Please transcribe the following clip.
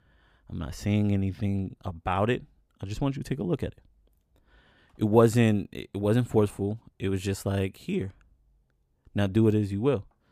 I'm not saying anything about it. I just want you to take a look at it. It wasn't, it wasn't forceful. It was just like here. Now do it as you will."